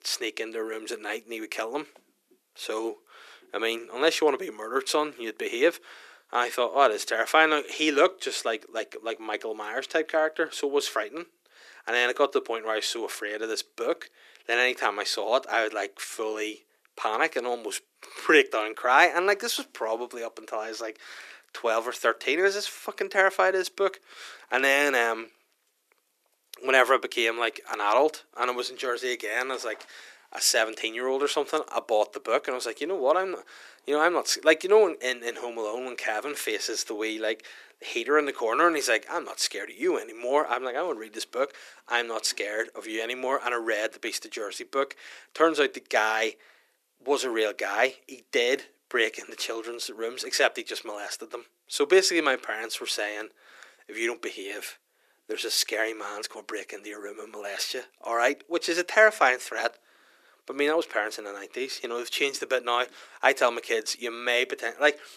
sneak into rooms at night and he would kill them." So, I mean, unless you want to be a murdered, son, you'd behave. And I thought oh that is terrifying. Now, he looked just like like like Michael Myers type character, so it was frightening. And then it got to the point where I was so afraid of this book. that any time I saw it, I would like fully panic and almost break down and cry. And like this was probably up until I was like twelve or thirteen. I was just fucking terrified of this book. And then um, whenever I became like an adult and I was in Jersey again I was, like a seventeen year old or something, I bought the book and I was like, you know what? I'm not, you know I'm not like you know in in Home Alone when Kevin faces the way like. Hater in the corner, and he's like, "I'm not scared of you anymore." I'm like, "I gonna read this book. I'm not scared of you anymore." And I read the Beast of Jersey book. Turns out the guy was a real guy. He did break into children's rooms, except he just molested them. So basically, my parents were saying, "If you don't behave, there's a scary man's gonna break into your room and molest you." All right, which is a terrifying threat. I mean, I was parents in the 90s. You know, they've changed a the bit now. I tell my kids, you may potentially... Like,